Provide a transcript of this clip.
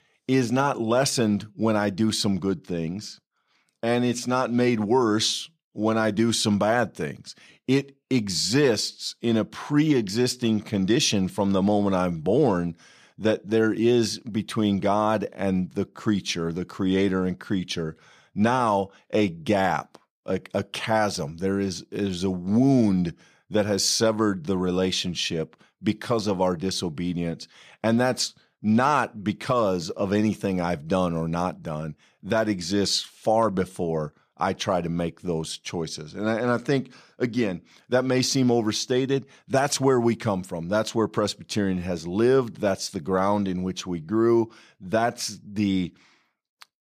is not lessened when i do some good things and it's not made worse when I do some bad things, it exists in a pre-existing condition from the moment I'm born that there is between God and the creature, the creator and creature. Now a gap, a, a chasm. There is, is a wound that has severed the relationship because of our disobedience. And that's not because of anything I've done or not done. That exists far before i try to make those choices and I, and I think again that may seem overstated that's where we come from that's where presbyterian has lived that's the ground in which we grew that's the